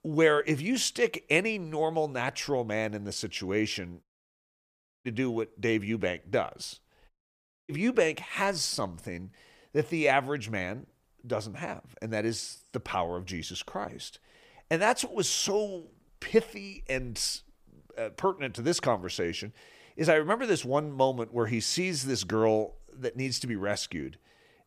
where if you stick any normal natural man in the situation going to do what dave eubank does dave eubank has something that the average man doesn't have and that is the power of jesus christ and that's what was so pithy and uh, pertinent to this conversation is i remember this one moment where he sees this girl that needs to be rescued